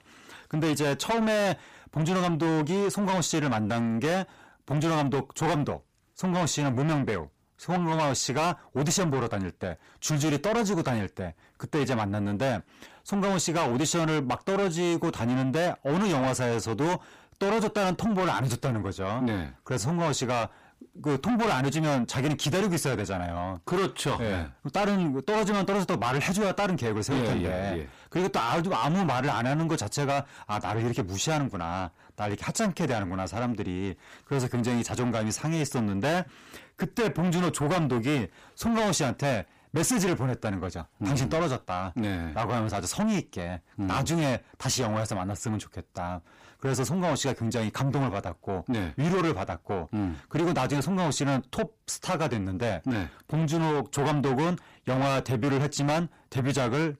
근데 이제 처음에. 봉준호 감독이 송강호 씨를 만난 게 봉준호 감독 조감독 송강호 씨는 무명 배우 송강호 씨가 오디션 보러 다닐 때 줄줄이 떨어지고 다닐 때 그때 이제 만났는데 송강호 씨가 오디션을 막 떨어지고 다니는데 어느 영화사에서도 떨어졌다는 통보를 안 해줬다는 거죠. 네. 그래서 송강호 씨가 그 통보를 안 해주면 자기는 기다리고 있어야 되잖아요. 그렇죠. 예. 네. 다른 떨어지면 떨어져 또 말을 해줘야 다른 계획을 세울 예, 텐데. 예. 그리고 또 아무 말을 안 하는 것 자체가 아 나를 이렇게 무시하는구나 나를 이렇게 하찮게 대하는구나 사람들이 그래서 굉장히 자존감이 상해 있었는데 그때 봉준호 조 감독이 송강호 씨한테 메시지를 보냈다는 거죠. 음. 당신 떨어졌다라고 네. 하면서 아주 성의 있게 음. 나중에 다시 영화에서 만났으면 좋겠다. 그래서 송강호 씨가 굉장히 감동을 받았고 네. 위로를 받았고 음. 그리고 나중에 송강호 씨는 톱 스타가 됐는데 네. 봉준호 조 감독은. 영화 데뷔를 했지만 데뷔작을